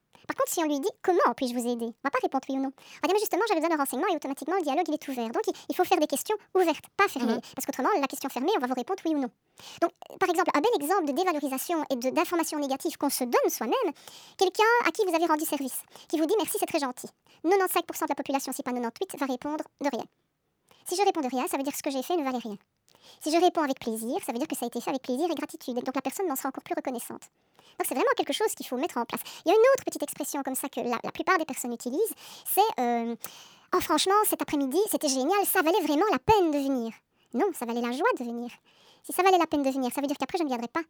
Par contre, si on lui dit, comment puis-je vous aider On va pas répondre oui ou non. On va dire, mais justement, j'avais besoin de renseignements et automatiquement, le dialogue il est ouvert. Donc, il faut faire des questions ouvertes, pas fermées. Mmh. Parce qu'autrement, la question fermée, on va vous répondre oui ou non. Donc, par exemple, un bel exemple de dévalorisation et d'informations négatives qu'on se donne soi-même, quelqu'un à qui vous avez rendu service, qui vous dit, merci, c'est très gentil. 95% de la population, si pas 98, va répondre de rien. Si je réponds de rien, ça veut dire que ce que j'ai fait ne valait rien. Si je réponds avec plaisir, ça veut dire que ça a été fait avec plaisir et gratitude. Et donc la personne m'en sera encore plus reconnaissante. Donc c'est vraiment quelque chose qu'il faut mettre en place. Il y a une autre petite expression comme ça que la, la plupart des personnes utilisent. C'est en euh, oh, franchement, cet après-midi, c'était génial. Ça valait vraiment la peine de venir. Non, ça valait la joie de venir. Si ça valait la peine de venir, ça veut dire qu'après je ne viendrai pas,